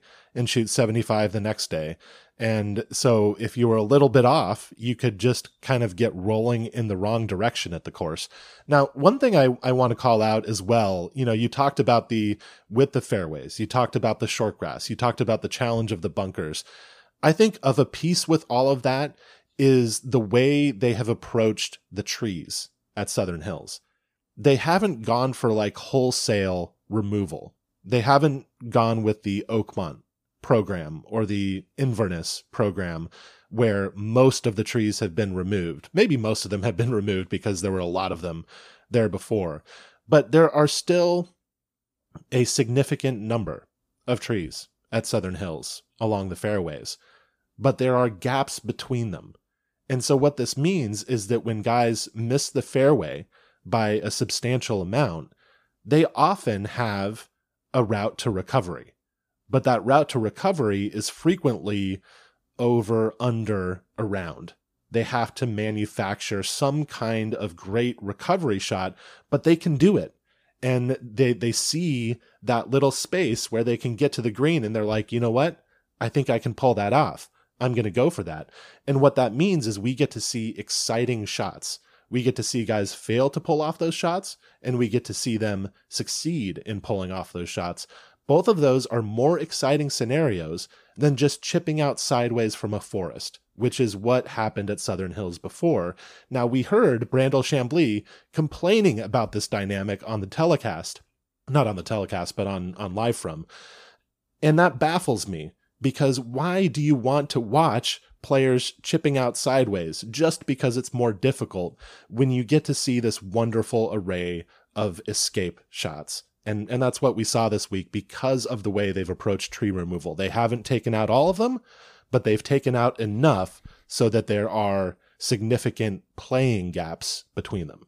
and shoot seventy five the next day, and so if you were a little bit off, you could just kind of get rolling in the wrong direction at the course. Now, one thing I I want to call out as well, you know, you talked about the width of fairways, you talked about the short grass, you talked about the challenge of the bunkers. I think of a piece with all of that. Is the way they have approached the trees at Southern Hills. They haven't gone for like wholesale removal. They haven't gone with the Oakmont program or the Inverness program, where most of the trees have been removed. Maybe most of them have been removed because there were a lot of them there before. But there are still a significant number of trees at Southern Hills along the fairways, but there are gaps between them. And so, what this means is that when guys miss the fairway by a substantial amount, they often have a route to recovery. But that route to recovery is frequently over, under, around. They have to manufacture some kind of great recovery shot, but they can do it. And they, they see that little space where they can get to the green, and they're like, you know what? I think I can pull that off. I'm going to go for that. And what that means is we get to see exciting shots. We get to see guys fail to pull off those shots, and we get to see them succeed in pulling off those shots. Both of those are more exciting scenarios than just chipping out sideways from a forest, which is what happened at Southern Hills before. Now, we heard Brandel Chambly complaining about this dynamic on the telecast, not on the telecast, but on, on Live From, and that baffles me. Because why do you want to watch players chipping out sideways just because it's more difficult when you get to see this wonderful array of escape shots? And, and that's what we saw this week because of the way they've approached tree removal. They haven't taken out all of them, but they've taken out enough so that there are significant playing gaps between them.